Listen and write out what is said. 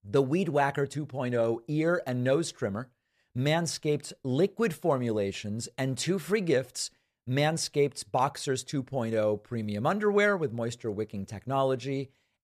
the Weed Whacker 2.0 Ear and Nose Trimmer, Manscaped's Liquid Formulations, and two free gifts Manscaped's Boxers 2.0 Premium Underwear with Moisture Wicking Technology,